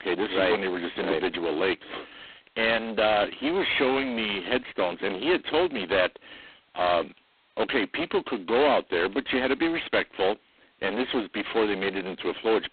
this right. is when they were just individual right. lakes, and uh, he was showing me headstones. And he had told me that, um, okay, people could go out there, but you had to be respectful. And this was before they made it into a flowage.